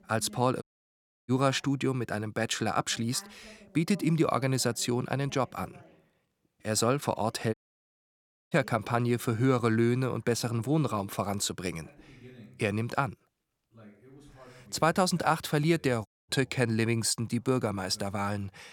Als Paul Amusi Jurastudium mit einem Bachelor abschließt, bietet ihm die Organisation einen Job an. Er soll vor Ort helfen, Olympiakampagne für höhere Löhne und besseren Wohnraum voranzubringen. Er nimmt an. 2008 verliert der rote Ken Livingston die Bürgermeisterwahlen.